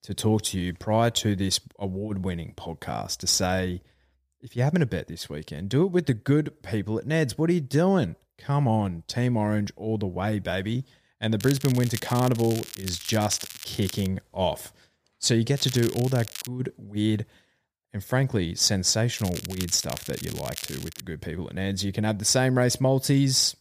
To talk to you prior to this award winning podcast to say, if you haven't bet this weekend, do it with the good people at NEDs. What are you doing? Come on, Team Orange all the way, baby. And the Brisbane Winter Carnival is just kicking off. So you get to do all that good, weird, and frankly, sensational weird stuff that you like to with the good people at NEDs. You can have the same race multis.